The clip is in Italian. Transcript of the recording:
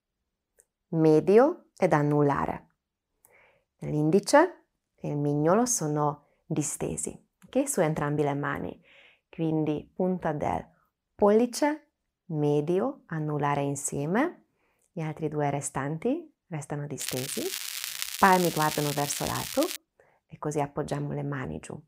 medio ed annullare, l'indice il mignolo sono distesi okay? su entrambi le mani quindi punta del pollice medio annulare insieme gli altri due restanti restano distesi palmi guardano verso l'alto e così appoggiamo le mani giù